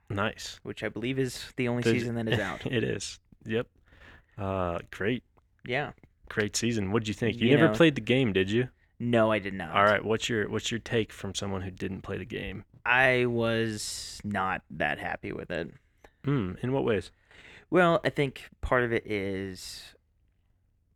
Nice. Which I believe is the only There's, season that is out. It is. Yep uh great yeah great season what did you think you, you never know, played the game did you no i did not all right what's your what's your take from someone who didn't play the game i was not that happy with it hmm in what ways well i think part of it is